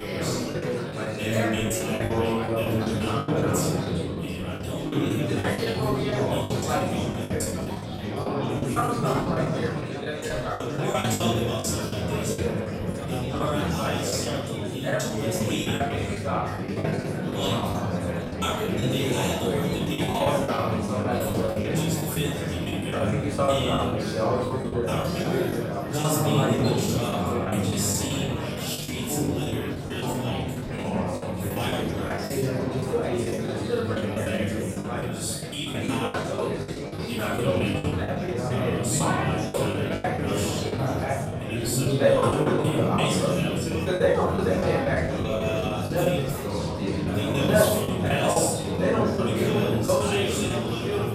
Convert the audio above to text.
everything like does everything have to become like common knowledge for tariq bruh is that just where we at like i'm gonna stop it right there because that, that's not where the episode w- w- was going but i'm just like yo does everything have to stop there with where he gets all the knowledge, no matter what, Uh he gets all the knowledge. He always figures it out. He figures it out, like cool. But like, he's tw- nineteen now. He's still eighteen because it's still the freshman year. Eighteen, like he's not ghost. He's not ghost. And with that being said, why hasn't ghost been backing this in any capacity? They must have really fell out, bro, because they don't put that man back on, on in nothing nothing at all they don't put even with the ghost scenes with the people that kill